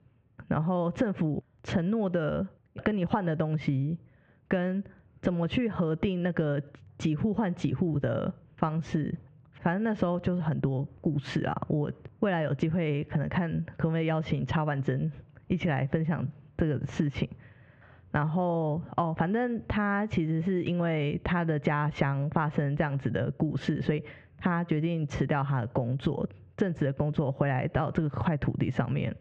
，然后政府承诺的跟你换的东西。跟怎么去核定那个几户换几户的方式，反正那时候就是很多故事啊。我未来有机会可能看，可不可以邀请超万真一起来分享这个事情？然后哦，反正他其实是因为他的家乡发生这样子的故事，所以他决定辞掉他的工作，正职的工作，回来到这个块土地上面